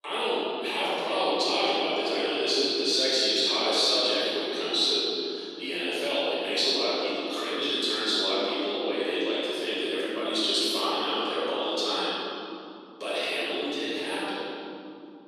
i don't have a problem talking about this i know this isn't the sexiest hottest subject when it comes to the NFL, it makes a lot of people cringe and it turns a lot of people away. They'd like to think that everybody's just fine out there all the time. But Hamlin did happen